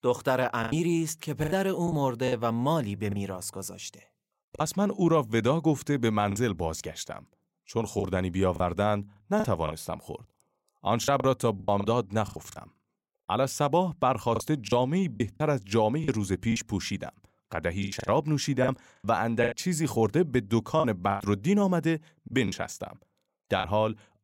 دختر امیری است که پدر او مرده و مالی به میراث گذاشته. پس من او را ودا گفته به منزل بازگشتم. چون خوردنی بیاوردند نتوانستم خورد. آن شب را تا بامداد نخفتم. علا صبح برخواسته جامعی بهتر از جامعی روز پیش پوشیدم. قدهی شراب نوشیدم و اندک چیزی خورده به دکان بدرالدین آمده بنشستم. در حال